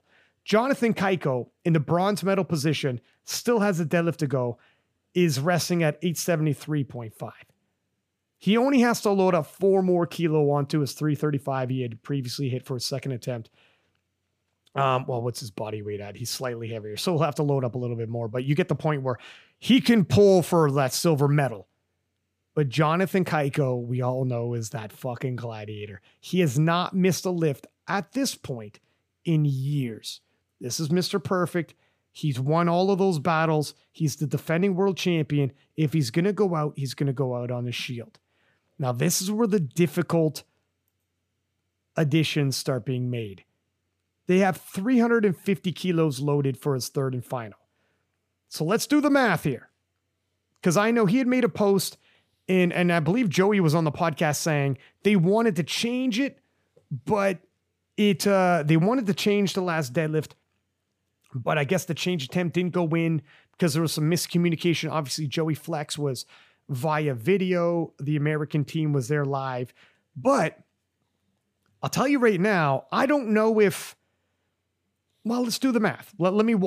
Jonathan Keiko, in the bronze medal position, still has a deadlift to go, is resting at 873.5. He only has to load up four more kilo onto his 335 he had previously hit for a second attempt. Um, well what's his body weight at? He's slightly heavier so we'll have to load up a little bit more but you get the point where he can pull for that silver medal. But Jonathan Kaiko, we all know is that fucking gladiator. He has not missed a lift at this point in years. This is Mr. Perfect. He's won all of those battles. He's the defending world champion. If he's going to go out, he's going to go out on the shield. Now, this is where the difficult additions start being made. They have 350 kilos loaded for his third and final. So let's do the math here. Because I know he had made a post and and I believe Joey was on the podcast saying they wanted to change it, but it uh they wanted to change the last deadlift, but I guess the change attempt didn't go in because there was some miscommunication. Obviously, Joey Flex was Via video, the American team was there live. But I'll tell you right now, I don't know if, well, let's do the math. Let, let me